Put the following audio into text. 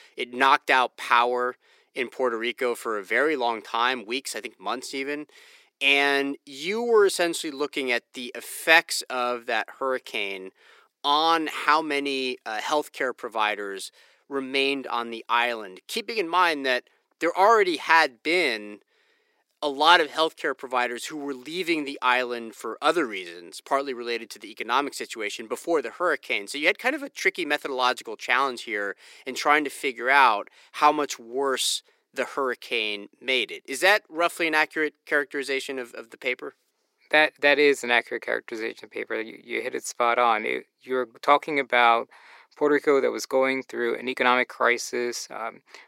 It knocked out power. In Puerto Rico for a very long time, weeks, I think months even. And you were essentially looking at the effects of that hurricane on how many uh, healthcare providers remained on the island, keeping in mind that there already had been. A lot of healthcare providers who were leaving the island for other reasons, partly related to the economic situation before the hurricane. So you had kind of a tricky methodological challenge here in trying to figure out how much worse the hurricane made it. Is that roughly an accurate characterization of, of the paper? That that is an accurate characterization of the paper. You, you hit it spot on. It, you're talking about puerto rico that was going through an economic crisis